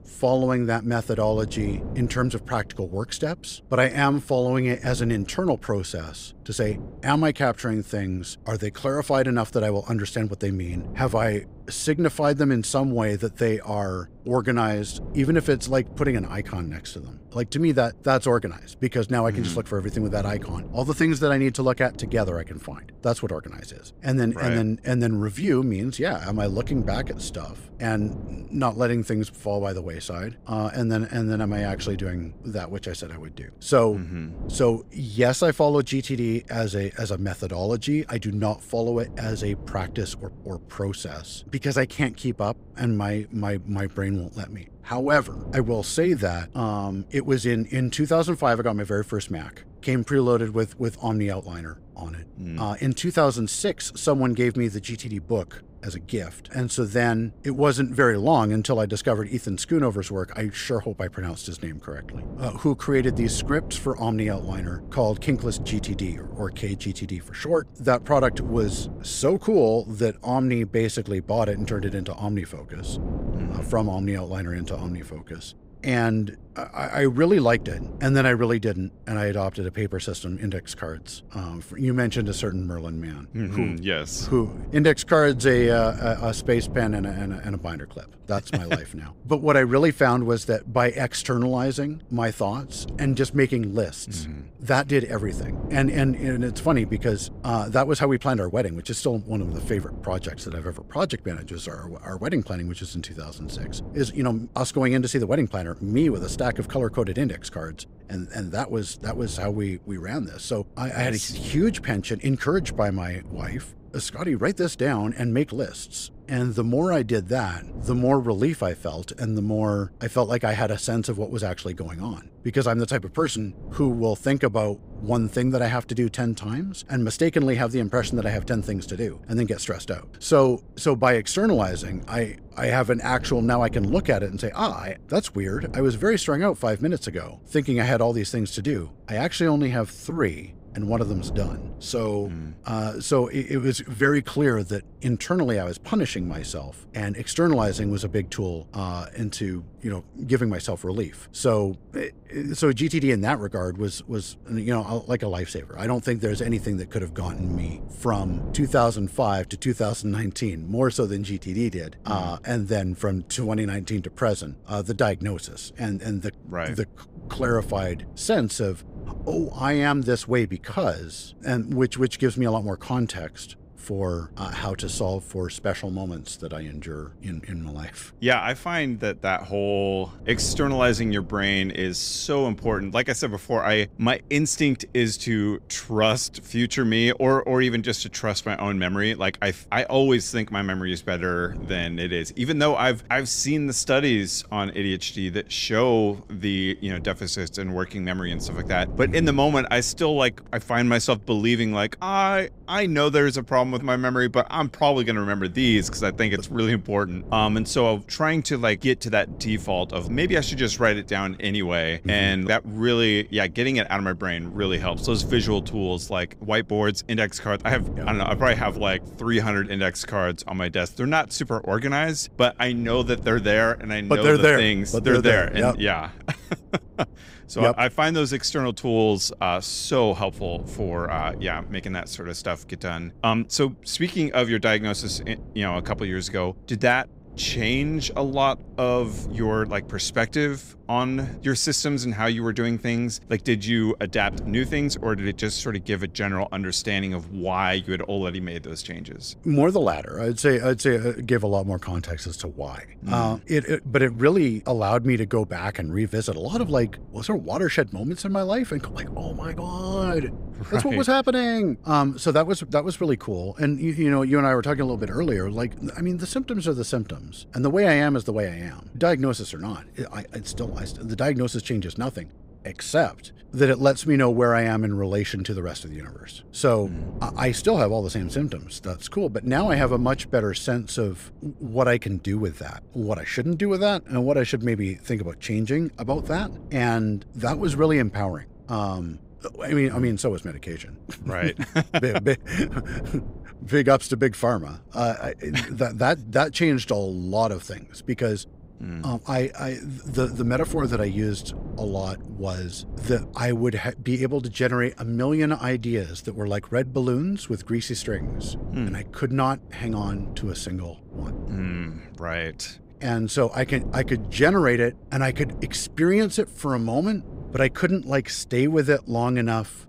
following that methodology in terms of practical work steps, but I am following it as an internal process to say Am I capturing things? Are they clarified enough that I will understand what they mean? Have I signified them in some way that they are? organized, even if it's like putting an icon next to them. Like to me that that's organized because now I can mm-hmm. just look for everything with that icon, all the things that I need to look at together, I can find that's what organized is. And then, right. and then, and then review means, yeah, am I looking back at stuff and not letting things fall by the wayside? Uh, and then, and then am I actually doing that? Which I said I would do so. Mm-hmm. So yes, I follow GTD as a, as a methodology. I do not follow it as a practice or, or process because I can't keep up. And my, my, my brain won't let me. However, I will say that um, it was in in two thousand five. I got my very first Mac. Came preloaded with with Omni Outliner on it. Mm. Uh, in two thousand six, someone gave me the GTD book as a gift, and so then it wasn't very long until I discovered Ethan Schoonover's work. I sure hope I pronounced his name correctly. Uh, who created these scripts for Omni Outliner called Kinkless GTD or, or KGTD for short. That product was so cool that Omni basically bought it and turned it into OmniFocus. Mm-hmm. Uh, from Omni Outliner into OmniFocus and I, I really liked it, and then I really didn't, and I adopted a paper system index cards. Um, for, you mentioned a certain Merlin man. Mm-hmm. Who, yes. who? Index cards a, a, a space pen and a, and a binder clip. That's my life now. But what I really found was that by externalizing my thoughts and just making lists, mm-hmm. that did everything. And, and, and it's funny because uh, that was how we planned our wedding, which is still one of the favorite projects that I've ever project manages our, our wedding planning, which is in 2006, is you know us going in to see the wedding planner me with a stack of color-coded index cards. And, and that was that was how we, we ran this. So I, yes. I had a huge pension encouraged by my wife, Scotty, write this down and make lists. And the more I did that, the more relief I felt, and the more I felt like I had a sense of what was actually going on. Because I'm the type of person who will think about one thing that I have to do 10 times and mistakenly have the impression that I have 10 things to do and then get stressed out. So so by externalizing, I I have an actual now I can look at it and say, ah, I, that's weird. I was very strung out five minutes ago, thinking I had all these things to do. I actually only have three. And one of them's done. So, mm. uh, so it, it was very clear that internally I was punishing myself, and externalizing was a big tool uh, into you know giving myself relief. So, it, so GTD in that regard was was you know like a lifesaver. I don't think there's anything that could have gotten me from 2005 to 2019 more so than GTD did. Mm. Uh, and then from 2019 to present, uh, the diagnosis and and the right. the c- clarified sense of. Oh, I am this way because, and which, which gives me a lot more context. For uh, how to solve for special moments that I endure in in my life. Yeah, I find that that whole externalizing your brain is so important. Like I said before, I my instinct is to trust future me, or or even just to trust my own memory. Like I I always think my memory is better than it is, even though I've I've seen the studies on ADHD that show the you know deficits in working memory and stuff like that. But mm-hmm. in the moment, I still like I find myself believing like I. I know there's a problem with my memory, but I'm probably going to remember these because I think it's really important. Um, and so I'm trying to like get to that default of maybe I should just write it down anyway. Mm-hmm. And that really, yeah, getting it out of my brain really helps those visual tools like whiteboards, index cards. I have, yeah. I don't know, I probably have like 300 index cards on my desk. They're not super organized, but I know that they're there and I know they're the there. things, but they're, they're there. there. And yep. Yeah. so yep. I find those external tools uh, so helpful for, uh, yeah, making that sort of stuff. Get done, um, so speaking of your diagnosis you know a couple of years ago, did that change a lot of your like perspective on your systems and how you were doing things? Like did you adapt new things or did it just sort of give a general understanding of why you had already made those changes? more the latter, I'd say I'd say give a lot more context as to why um mm-hmm. uh, it, it but it really allowed me to go back and revisit a lot of like, was sort there of watershed moments in my life and go like, oh my God. Right. That's what was happening. Um so that was that was really cool. And you, you know, you and I were talking a little bit earlier like I mean the symptoms are the symptoms and the way I am is the way I am. Diagnosis or not. I it still I the diagnosis changes nothing except that it lets me know where I am in relation to the rest of the universe. So mm. I, I still have all the same symptoms. That's cool, but now I have a much better sense of what I can do with that, what I shouldn't do with that, and what I should maybe think about changing about that. And that was really empowering. Um I mean, I mean, so was medication, right? big, big, big ups to big pharma. Uh, I, that that that changed a lot of things because mm. um, i i the the metaphor that I used a lot was that I would ha- be able to generate a million ideas that were like red balloons with greasy strings. Mm. And I could not hang on to a single one mm, right. And so i can I could generate it and I could experience it for a moment but i couldn't like stay with it long enough